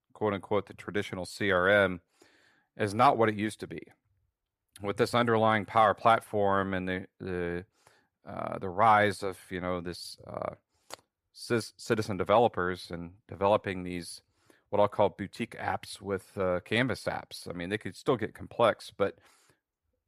quote unquote, the traditional CRM. Is not what it used to be, with this underlying power platform and the the, uh, the rise of you know this uh, citizen developers and developing these what I'll call boutique apps with uh, Canvas apps. I mean, they could still get complex, but